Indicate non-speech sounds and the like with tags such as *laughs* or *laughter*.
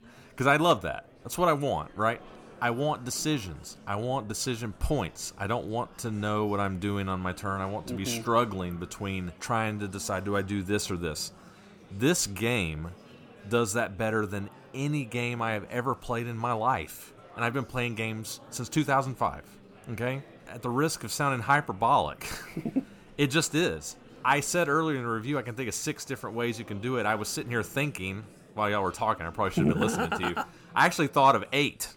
*laughs* I love that. That's what I want, right? I want decisions. I want decision points. I don't want to know what I'm doing on my turn. I want to be mm-hmm. struggling between trying to decide, do I do this or this? This game does that better than any game I have ever played in my life. And I've been playing games since 2005, okay? At the risk of sounding hyperbolic. *laughs* It just is. I said earlier in the review, I can think of six different ways you can do it. I was sitting here thinking while y'all were talking, I probably should have been *laughs* listening to you. I actually thought of eight. Okay.